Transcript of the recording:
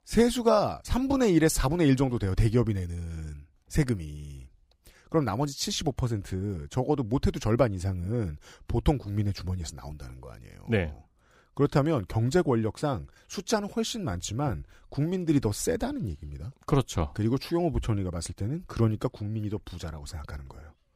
세수가 3분의 1에 4분의 1 정도 돼요. 대기업이 내는 세금이. 그럼 나머지 75% 적어도 못해도 절반 이상은 보통 국민의 주머니에서 나온다는 거 아니에요. 네. 그렇다면 경제 권력상 숫자는 훨씬 많지만 국민들이 더 세다는 얘기입니다. 그렇죠. 그리고 추경호 부총리가 봤을 때는 그러니까 국민이 더 부자라고 생각하는 거예요.